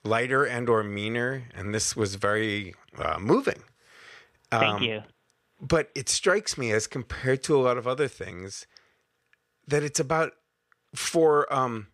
lighter and or meaner and this was very uh moving. Um Thank you. but it strikes me as compared to a lot of other things that it's about for um